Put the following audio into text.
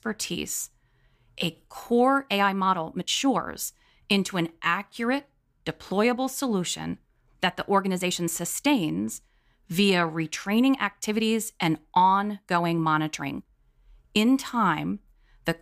a core AI model matures. Into an accurate, deployable solution that the organization sustains via retraining activities and ongoing monitoring. In time, the